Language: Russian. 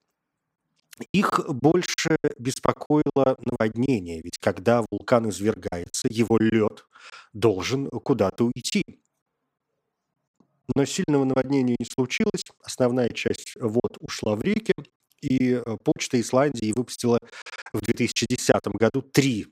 Их больше беспокоило наводнение, ведь когда вулкан извергается, его лед должен куда-то уйти. Но сильного наводнения не случилось. Основная часть вод ушла в реки, и почта Исландии выпустила в 2010 году три